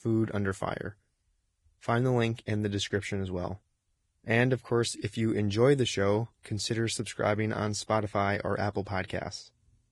food under fire. Find the link in the description as well. And of course, if you enjoy the show, consider subscribing on Spotify or Apple Podcasts.